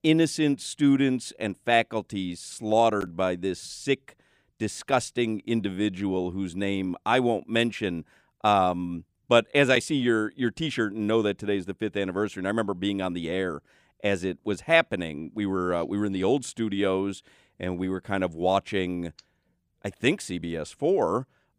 innocent students and faculty slaughtered by this sick, disgusting individual whose name I won't mention. Um, but as I see your your T-shirt and know that today is the fifth anniversary, and I remember being on the air as it was happening. We were uh, we were in the old studios and we were kind of watching, I think CBS Four.